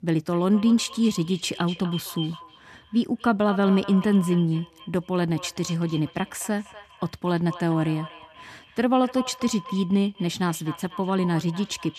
byli to londýnští řidiči autobusů. Výuka byla velmi intenzivní, dopoledne čtyři hodiny praxe, odpoledne teorie. Trvalo to čtyři týdny, než nás vycepovali na řidičky